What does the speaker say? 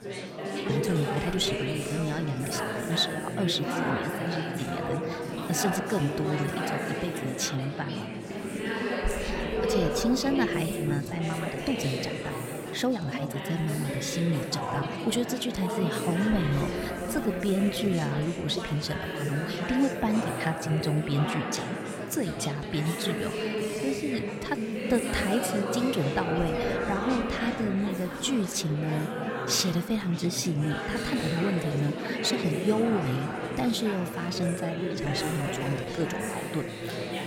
。没错，你怀胎就十个月，可是你要养一个小孩，那是要二十几年、三十几年的，呃，甚至更多的一种一辈子的牵绊呢。而且亲生的孩子呢，在妈妈的肚子里长大；收养的孩子在妈妈的心里长大。我觉得这句台词也好美哦。这个编剧啊，如果我是评审的话呢，我一定会颁给他金钟编剧奖最佳编剧哦。就是他的台词精准到位，然后他的那个剧情呢写得非常之细腻，他探讨的问题呢是很优美，但是又发生在日常生活中的各种矛盾。